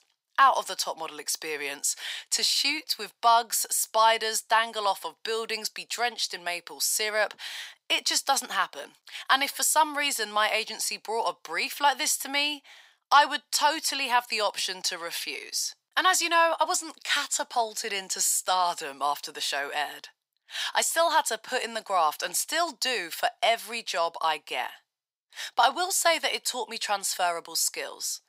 out of the top model experience, to shoot with bugs, spiders, dangle off of buildings, be drenched in maple syrup. It just doesn't happen. And if for some reason my agency brought a brief like this to me, I would totally have the option to refuse. And as you know, I wasn't catapulted into stardom after the show aired. I still had to put in the graft and still do for every job I get. But I will say that it taught me transferable skills,